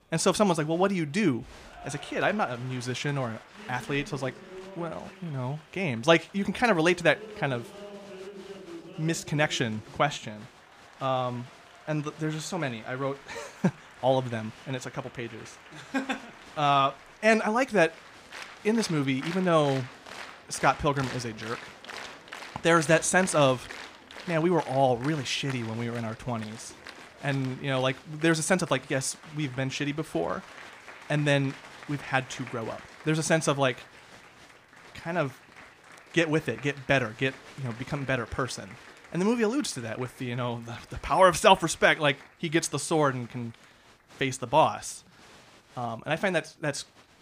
and so if someone's like, well, what do you do as a kid? i'm not a musician or an athlete. so it's like, well, you know, games, like you can kind of relate to that kind of misconnection question. Um, and there's just so many i wrote all of them and it's a couple pages uh, and i like that in this movie even though scott pilgrim is a jerk there's that sense of man we were all really shitty when we were in our 20s and you know like there's a sense of like yes we've been shitty before and then we've had to grow up there's a sense of like kind of get with it get better get you know become a better person and the movie alludes to that with the, you know the, the power of self-respect. Like he gets the sword and can face the boss, um, and I find that that's